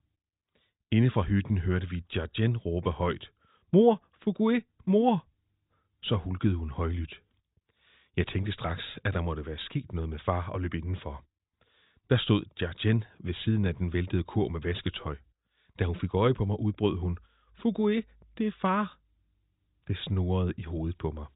Inde fra hytten hørte vi Jajen råbe højt. Mor, Fugue, mor! Så hulkede hun højlydt. Jeg tænkte straks, at der måtte være sket noget med far og løb indenfor. Der stod Jajen ved siden af den væltede kur med vasketøj. Da hun fik øje på mig, udbrød hun. Fugue, det er far. Det snurrede i hovedet på mig,